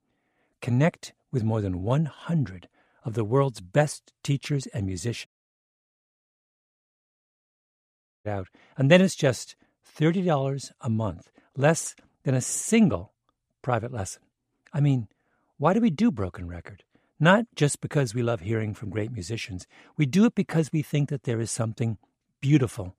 connect with more than 100 of the world's best teachers and musicians it out and then it's just $30 a month less than a single private lesson I mean, why do we do Broken Record? Not just because we love hearing from great musicians. We do it because we think that there is something beautiful